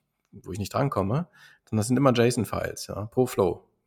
wo ich nicht drankomme, sondern das sind immer JSON-Files, ja, pro Flow,